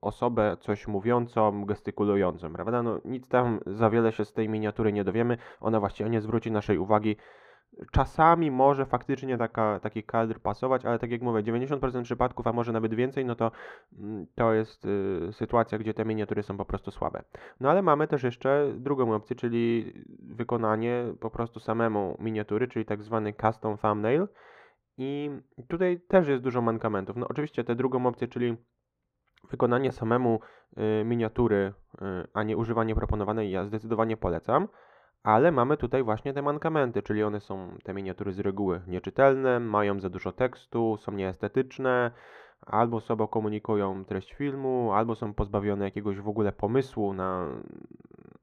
osobę coś mówiącą, gestykulującą, prawda? No, nic tam za wiele się z tej miniatury nie dowiemy, ona właściwie nie zwróci naszej uwagi. Czasami może faktycznie taka, taki kadr pasować, ale tak jak mówię, 90% przypadków, a może nawet więcej, no to to jest y, sytuacja, gdzie te miniatury są po prostu słabe. No ale mamy też jeszcze drugą opcję, czyli wykonanie po prostu samemu miniatury, czyli tak zwany custom thumbnail i tutaj też jest dużo mankamentów. No oczywiście tę drugą opcję, czyli wykonanie samemu y, miniatury, y, a nie używanie proponowanej, ja zdecydowanie polecam. Ale mamy tutaj właśnie te mankamenty, czyli one są, te miniatury z reguły nieczytelne, mają za dużo tekstu, są nieestetyczne, albo sobą komunikują treść filmu, albo są pozbawione jakiegoś w ogóle pomysłu na,